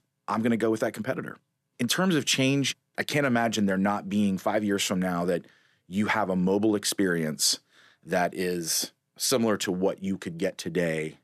I'm gonna go with that competitor. In terms of change, I can't imagine there not being five years from now that you have a mobile experience that is similar to what you could get today